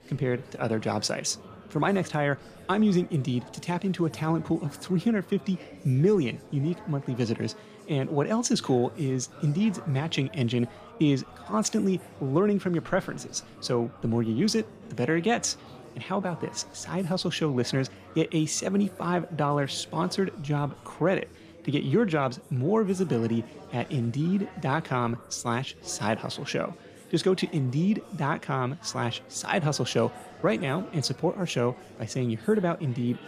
compared to other job sites. For my next hire, I'm using Indeed to tap into a talent pool of 350 million unique monthly visitors. And what else is cool is Indeed's matching engine is constantly learning from your preferences. So the more you use it, the better it gets and how about this side hustle show listeners get a $75 sponsored job credit to get your jobs more visibility at indeed.com slash side hustle show just go to indeed.com slash side hustle show right now and support our show by saying you heard about indeed